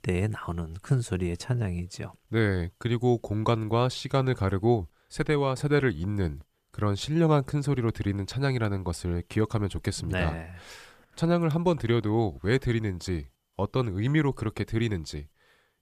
나오는 큰 소리의 찬양이죠. 네, 그리고 공간과 시간을 가르고 세대와 세대를 잇는 그런 신령한 큰 소리로 드리는 찬양이라는 것을 기억하면 좋겠습니다. 네. 찬양을 한번 드려도 왜 드리는지 어떤 의미로 그렇게 드리는지